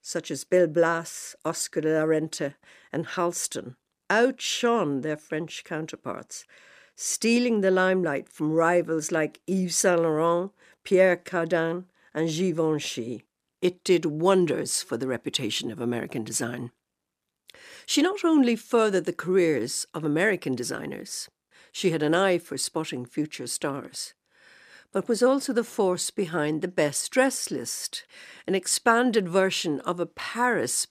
such as Bill Blas, Oscar de la Renta, and Halston outshone their French counterparts, stealing the limelight from rivals like Yves Saint Laurent, Pierre Cardin. And Givenchy, it did wonders for the reputation of American design. She not only furthered the careers of American designers, she had an eye for spotting future stars, but was also the force behind the Best Dress List, an expanded version of a Paris